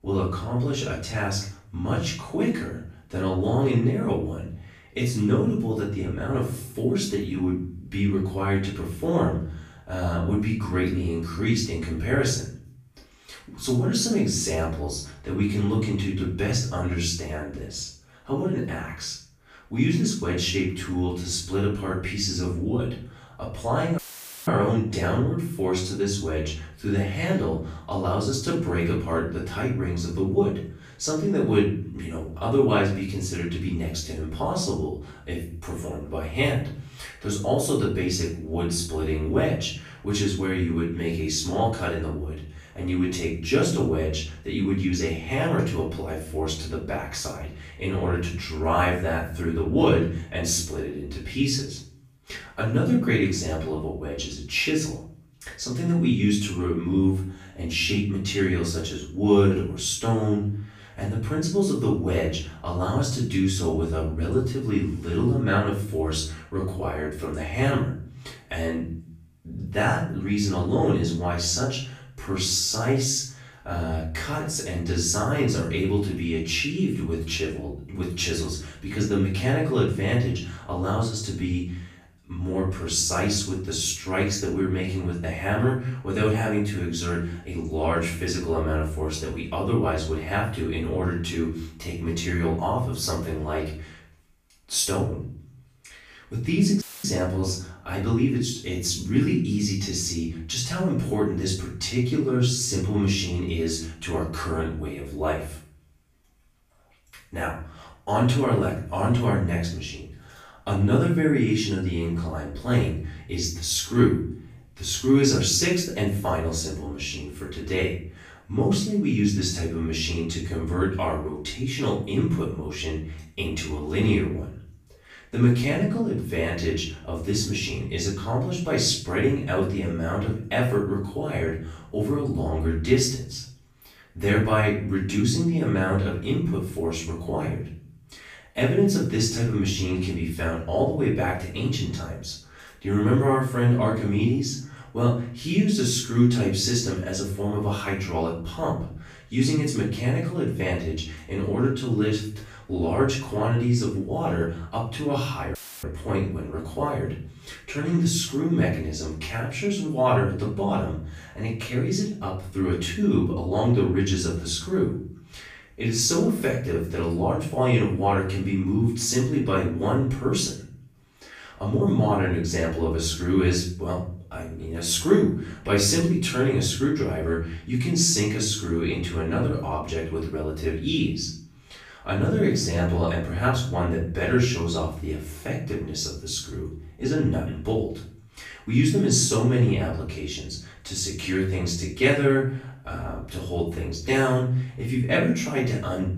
will accomplish a task much quicker than a long and narrow one, it's notable that the amount of force that you would be required to perform uh, would be greatly increased in comparison. So, what are some examples that we can look into to best understand this? How about an axe? We use this wedge shaped tool to split apart pieces of wood. Applying our own downward force to this wedge through the handle allows us to break apart the tight rings of the wood something that would you know otherwise be considered to be next to impossible if performed by hand there's also the basic wood splitting wedge which is where you would make a small cut in the wood and you would take just a wedge that you would use a hammer to apply force to the backside in order to drive that through the wood and split it into pieces another great example of a wedge is a chisel something that we use to remove and shape materials such as wood or stone and the principles of the wedge allow us to do so with a relatively little amount of force required from the hammer. And that reason alone is why such precise uh, cuts and designs are able to be achieved with, chival- with chisels, because the mechanical advantage allows us to be. More precise with the strikes that we we're making with the hammer without having to exert a large physical amount of force that we otherwise would have to in order to take material off of something like stone. With these examples, I believe it's, it's really easy to see just how important this particular simple machine is to our current way of life. Now, onto our, lec- on our next machine. Another variation of the incline plane is the screw. The screw is our sixth and final simple machine for today. Mostly, we use this type of machine to convert our rotational input motion into a linear one. The mechanical advantage of this machine is accomplished by spreading out the amount of effort required over a longer distance, thereby reducing the amount of input force required. Evidence of this type of machine can be found all the way back to ancient times. Do you remember our friend Archimedes? Well, he used a screw type system as a form of a hydraulic pump, using its mechanical advantage in order to lift large quantities of water up to a higher point when required. Turning the screw mechanism captures water at the bottom and it carries it up through a tube along the ridges of the screw. It is so effective that a large volume of water can be moved simply by one person. A more modern example of a screw is, well, I mean a screw. By simply turning a screwdriver, you can sink a screw into another object with relative ease. Another example, and perhaps one that better shows off the effectiveness of the screw, is a nut and bolt. We use them in so many applications to secure things together. Um, to hold things down if you've ever tried to